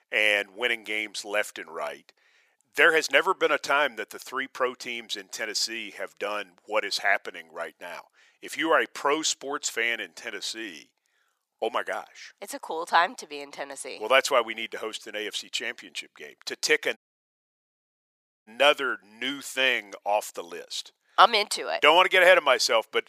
and winning games left and right. There has never been a time that the three pro teams in Tennessee have done what is happening right now. If you are a pro sports fan in Tennessee, oh my gosh. It's a cool time to be in Tennessee. Well, that's why we need to host an AFC championship game to tick another new thing off the list. I'm into it. Don't want to get ahead of myself, but